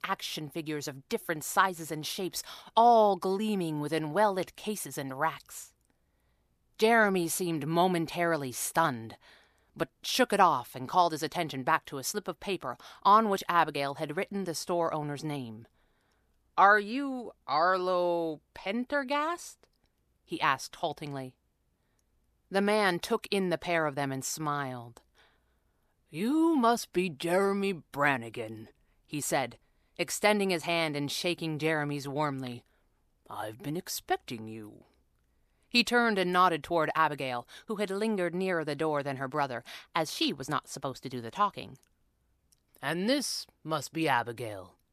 action figures of different sizes and shapes, all gleaming within well lit cases and racks. Jeremy seemed momentarily stunned, but shook it off and called his attention back to a slip of paper on which Abigail had written the store owner's name. Are you Arlo Pentergast? he asked haltingly. The man took in the pair of them and smiled. You must be Jeremy Branigan, he said, extending his hand and shaking Jeremy's warmly. I've been expecting you. He turned and nodded toward Abigail, who had lingered nearer the door than her brother, as she was not supposed to do the talking. And this must be Abigail,